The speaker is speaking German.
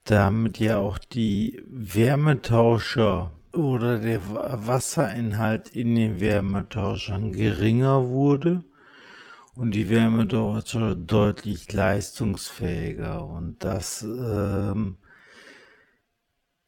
damit ja auch die Wärmetauscher oder der Wassereinhalt in den Wärmetauschern geringer wurde und die Wärmetauscher deutlich leistungsfähiger und das